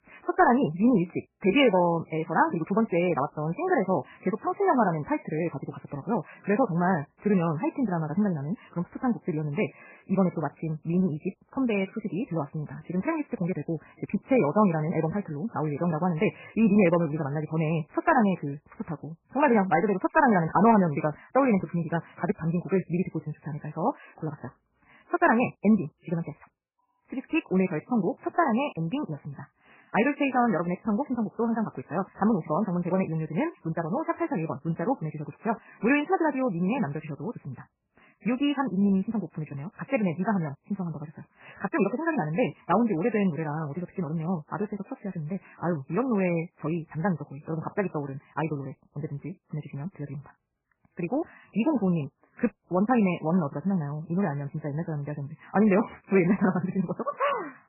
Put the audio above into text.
첫사랑이 미니 1집. 데뷔 앨범에서랑 그리고 두 번째 나왔던 싱글에서 계속 청춘 영화라는 타이틀을 가지고 갔었더라고요. 그래서 정말 들으면 하이틴 드라마가 생각이 나는 그런 풋풋한 곡들이었는데, 이번에 또 마침 미니 2집? 컴백 소식이 들려왔습니다. 지금 트랙리스트 공개되고, 이제 빛의 여정이라는 앨범 타이틀로 나올 예정이라고 하는데, 이 미니 앨범을 우리가 만나기 전에 첫사랑의 그 풋풋하고, 정말 그냥 말 그대로 첫사랑이라는 단어 하면 우리가 떠올리는 그 분위기가 가득 담긴 곡을 미리 듣고 있으면 좋지 않을까 해서 골라봤어요. 첫사랑의 엔딩, 지금 함께 하시죠. 수지스픽, 오늘 저의 추천곡, 첫사랑의 엔딩이었습니다. 아이돌스테이션 여러분의 추천곡, 신청곡도 항상 받고 있어요. 단문 50원, 장문 100원의 이용료 드는 문자번호, 샵 8001번, 문자로 보내주셔도 좋고요. 무료인 스마트라디오 미니에 남겨주셔도 좋습니다. 6232님 신청곡 보내주셨네요. 갓세븐의 니가 하면, 신청한다고 하셨어요. 가끔 이렇게 생각이 나는데 나온 지 오래된 노래랑 어디서 듣긴 어렵네요. 아돌스에서 틀어주세요 하셨는데 아유 이런 노래 저희 담당이죠. 거의 여러분 갑자기 떠오른 아이돌 노래 언제든지 보내주시면 들려드립니다. 그리고 이공구호님 급 원타임의 원 러브가 생각나요. 이 노래 알면 진짜 옛날 사람인데 하셨는데 아닌데요. 왜 옛날 사람 만드시는 거죠?